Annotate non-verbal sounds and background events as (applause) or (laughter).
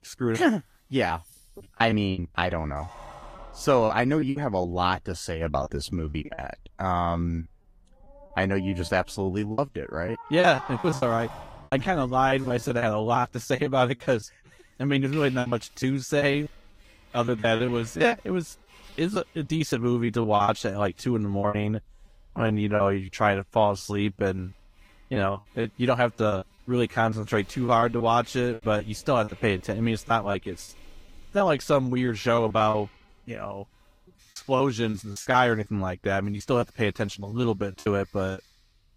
screwed up. (laughs) Yeah, I mean, I don't know. So I know you have a lot to say about this movie, Matt. Um, I know you just absolutely loved it, right? Yeah, it was all right. I kind of (laughs) lied when I said I had a lot to say about it because I mean, there's really not much to say other than it was. Yeah, it was. is a, a decent movie to watch at like two in the morning. When, you know, you try to fall asleep and, you know, it, you don't have to really concentrate too hard to watch it, but you still have to pay attention. I mean, it's not like it's, it's not like some weird show about, you know, explosions in the sky or anything like that. I mean, you still have to pay attention a little bit to it. But,